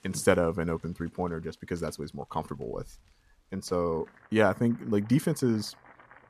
instead of an open three pointer just because that's what he's more comfortable with, and so yeah I think like defenses